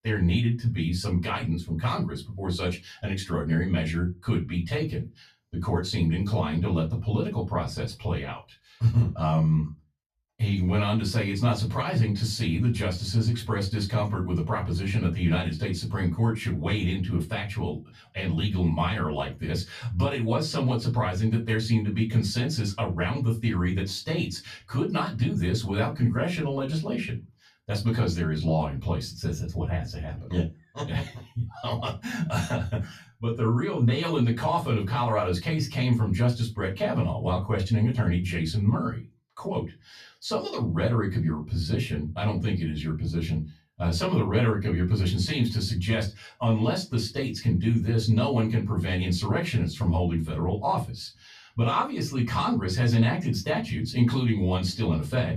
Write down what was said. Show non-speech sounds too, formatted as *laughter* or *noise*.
there needed to be some guidance from Congress before such an extraordinary measure could be taken. The court seemed inclined to let the political process play out. Mm-hmm. Um, he went on to say, It's not surprising to see the justices express discomfort with the proposition that the United States Supreme Court should wade into a factual and legal mire like this. But it was somewhat surprising that there seemed to be consensus around the theory that states could not do this without congressional legislation. That's because there is law in place that says that's what has to happen. Yeah. *laughs* *laughs* but the real nail in the coffin of Colorado's case came from Justice Brett Kavanaugh while questioning attorney Jason Murray. Quote, some of the rhetoric of your position, I don't think it is your position, uh, some of the rhetoric of your position seems to suggest unless the states can do this, no one can prevent insurrectionists from holding federal office. But obviously, Congress has enacted statutes, including one still in